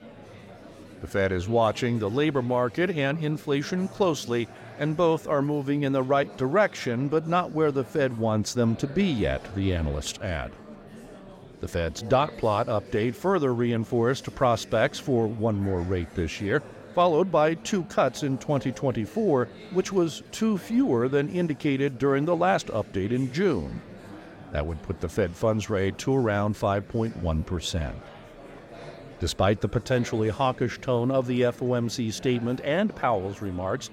The Fed is watching the labor market and inflation closely, and both are moving in the right direction, but not where the Fed wants them to be yet, the analysts add. The Fed's dot plot update further reinforced prospects for one more rate this year, followed by two cuts in 2024, which was two fewer than indicated during the last update in June. That would put the Fed funds rate to around 5.1 percent. Despite the potentially hawkish tone of the FOMC statement and Powell's remarks,